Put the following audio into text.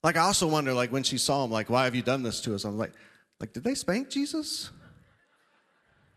Like, I also wonder, like, when she saw him, like, Why have you done this to us? I'm like, like Did they spank Jesus?